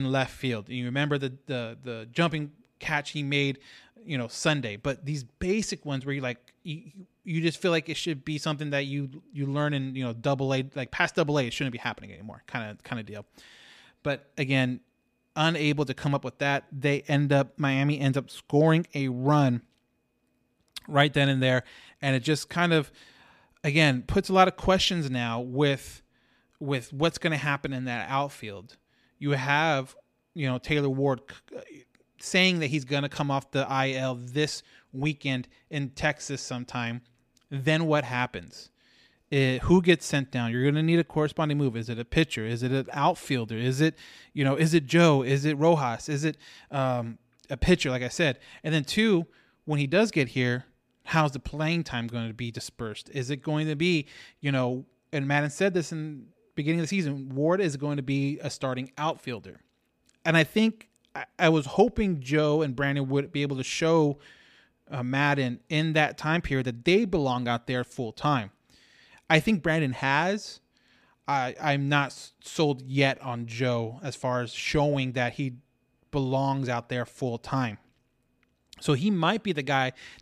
left field. You remember the the, the jumping catch he made, you know, Sunday. But these basic ones where like, you like you just feel like it should be something that you you learn in you know double A like past double A. It shouldn't be happening anymore, kind of kind of deal. But again, unable to come up with that, they end up Miami ends up scoring a run right then and there and it just kind of again puts a lot of questions now with with what's going to happen in that outfield you have you know taylor ward saying that he's going to come off the il this weekend in texas sometime then what happens it, who gets sent down you're going to need a corresponding move is it a pitcher is it an outfielder is it you know is it joe is it rojas is it um a pitcher like i said and then two when he does get here How's the playing time going to be dispersed? Is it going to be, you know, and Madden said this in the beginning of the season, Ward is going to be a starting outfielder. And I think I was hoping Joe and Brandon would be able to show Madden in that time period that they belong out there full time. I think Brandon has. I, I'm not sold yet on Joe as far as showing that he belongs out there full time. So, he might be the guy